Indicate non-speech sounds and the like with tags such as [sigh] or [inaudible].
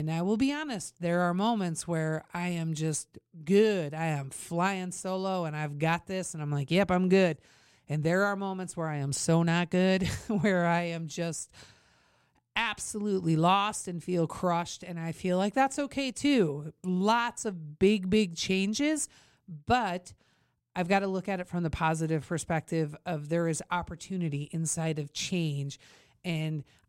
I will be honest, there are moments where I am just good. I am flying solo and I've got this. And I'm like, yep, I'm good. And there are moments where I am so not good, [laughs] where I am just absolutely lost and feel crushed. And I feel like that's okay too. Lots of big, big changes, but I've got to look at it from the positive perspective of there is opportunity inside of change. And